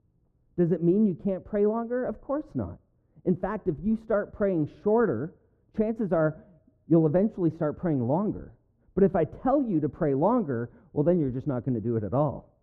Does it mean you can't pray longer? Of course not. In fact, if you start praying shorter, chances are you'll eventually start praying longer. But if I tell you to pray longer, well, then you're just not going to do it at all.